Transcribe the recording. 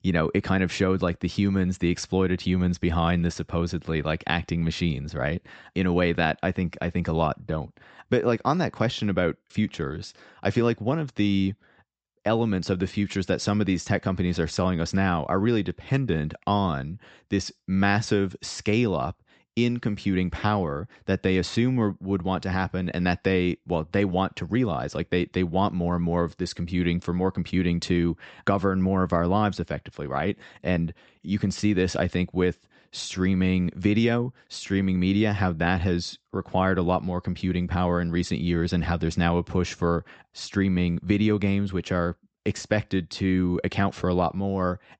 you know it kind of showed like the humans, the exploited humans behind the supposedly like acting machines, right? In a way that I think I think a lot don't. But like on that question about futures, I feel like one of the elements of the futures that some of these tech companies are selling us now are really dependent on this massive scale up in computing power that they assume or would want to happen and that they well they want to realize like they they want more and more of this computing for more computing to govern more of our lives effectively right and you can see this i think with streaming video streaming media how that has required a lot more computing power in recent years and how there's now a push for streaming video games which are expected to account for a lot more